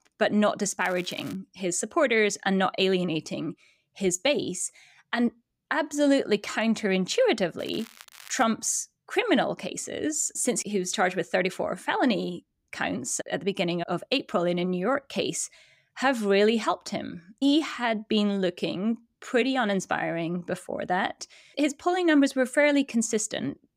but not disparaging his supporters and not alienating his base. And absolutely counterintuitively, Trump's Criminal cases, since he was charged with 34 felony counts at the beginning of April in a New York case, have really helped him. He had been looking pretty uninspiring before that. His polling numbers were fairly consistent,